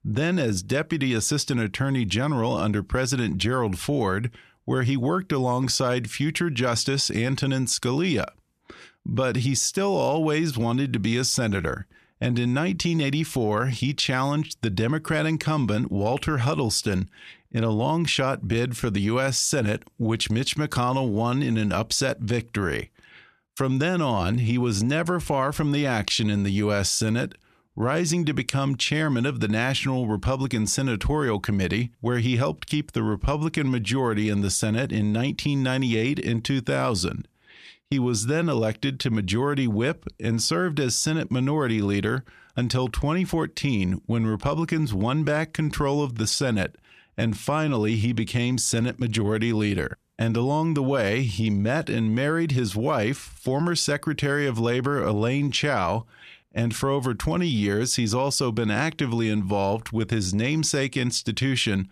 then as deputy assistant attorney general under president gerald ford where he worked alongside future justice antonin scalia. but he still always wanted to be a senator and in nineteen eighty four he challenged the democrat incumbent walter huddleston in a long shot bid for the us senate which mitch mcconnell won in an upset victory. From then on, he was never far from the action in the U.S. Senate, rising to become chairman of the National Republican Senatorial Committee, where he helped keep the Republican majority in the Senate in 1998 and 2000. He was then elected to Majority Whip and served as Senate Minority Leader until 2014 when Republicans won back control of the Senate and finally he became Senate Majority Leader. And along the way, he met and married his wife, former Secretary of Labor Elaine Chow. And for over 20 years, he's also been actively involved with his namesake institution,